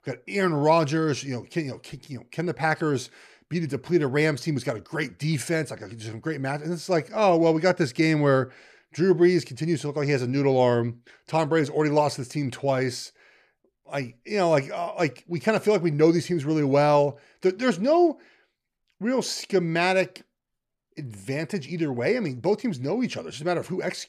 got Aaron Rodgers. You know, can you know can, you know, can the Packers beat the depleted Rams team who's got a great defense? I like just some great math, and it's like oh well, we got this game where Drew Brees continues to look like he has a noodle arm. Tom Brady's already lost this team twice. Like you know like uh, like we kind of feel like we know these teams really well. There, there's no real schematic advantage either way. I mean, both teams know each other. It's just a matter of who